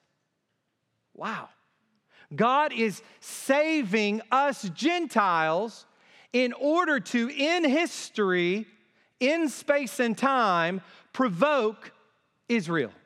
Wow. God is saving us Gentiles in order to, in history, in space and time, provoke Israel.